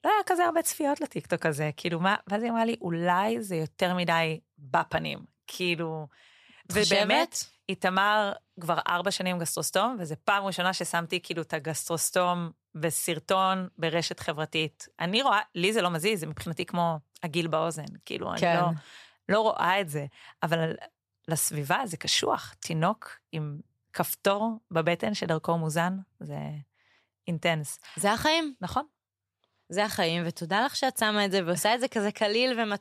לא היה כזה הרבה צפיות לטיקטוק הזה, כאילו מה, ואז היא אמרה לי, אולי זה יותר מדי בפנים, כאילו, תחשבת? ובאמת, איתמר כבר ארבע שנים גסטרוסטום, וזה פעם ראשונה ששמתי כאילו את הגסטרוסטום בסרטון ברשת חברתית. אני רואה, לי זה לא מזיז, זה מבחינתי כמו עגיל באוזן, כאילו, כן. אני לא, לא רואה את זה, אבל... לסביבה זה קשוח, תינוק עם כפתור בבטן שדרכו מוזן, זה אינטנס. זה החיים, נכון? זה החיים, ותודה לך שאת שמה את זה ועושה את זה כזה קליל